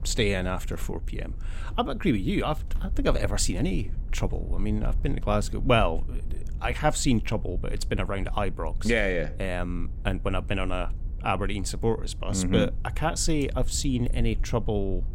stay in after 4 pm. I agree with you. I've, I don't think I've ever seen any trouble. I mean, I've been to Glasgow. Well, I have seen trouble, but it's been around Ibrox. Yeah, yeah. Um, and when I've been on a Aberdeen supporters bus, mm-hmm. but I can't say I've seen any trouble